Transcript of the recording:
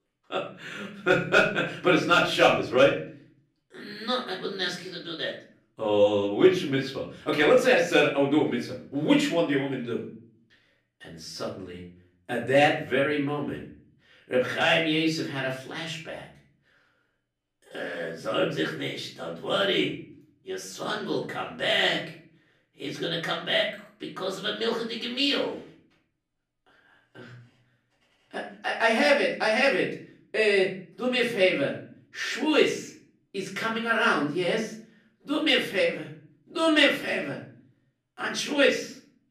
but it's not Shabbos, right? No, I wouldn't ask you to do that. Oh, uh, Which mitzvah? Okay, let's say I said I would do a mitzvah. Which one do you want me to do? And suddenly, at that very moment, Reb Chaim Yosef had a flashback. Zorgzechnisch, uh, don't worry. Your son will come back. He's gonna come back because of a milch meal. I have it, I have it. Uh, do me a favor. Shavuos is coming around, yes? Do me a favor. Do me a favor. And Shavuos.